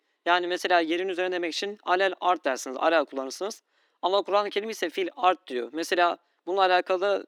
Yani mesela yerin üzerine demek için alel art dersiniz, alel kullanırsınız. Ama kuran kelimesi Kerim ise fil art diyor. Mesela bununla alakalı